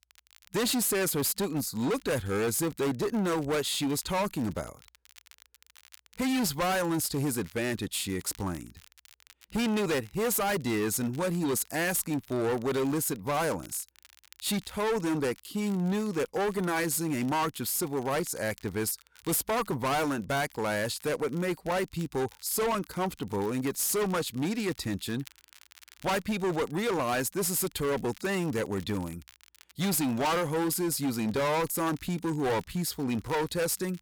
Then she says her students looked at her as if they didn't know what she was talking about. He used violence to his advantage, she explained. He knew that his ideas and what he was asking for would elicit violence. She told them that King knew that organizing a march of civil rights activists would spark a violent backlash that would make white people so uncomfortable and get so much media attention. White people would realize this is a terrible thing that we're doing. Using water hoses, using dogs on people who are peacefully protesting.